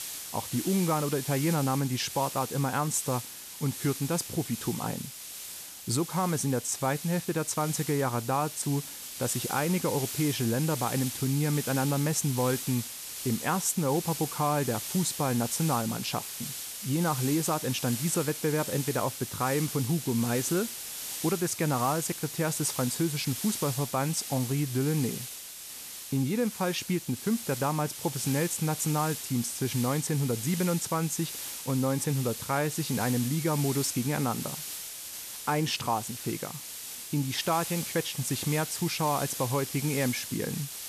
Auch die Ungarn oder Italiener nahmen die Sportart immer ernster und führten das Profitum ein. So kam es in der zweiten Hälfte der 20er Jahre dazu, dass sich einige europäische Länder bei einem Turnier miteinander messen wollten, im ersten Europapokal der Fußballnationalmannschaften. Je nach Lesart entstand dieser Wettbewerb entweder auf Betreiben von Hugo Meisel oder des Generalsekretärs des französischen Fußballverbands Henri Delaunay. In jedem Fall spielten fünf der damals professionellsten Nationalteams zwischen 1927 und 1930 in einem Ligamodus gegeneinander. Ein Straßenfeger. In die Stadien quetschten sich mehr Zuschauer als bei heutigen EM-Spielen.